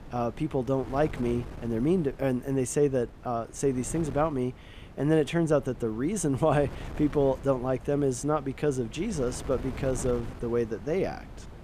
Uh, people don't like me, and they're mean to, and, and they say that uh, say these things about me. And then it turns out that the reason why people don't like them is not because of Jesus, but because of the way that they act.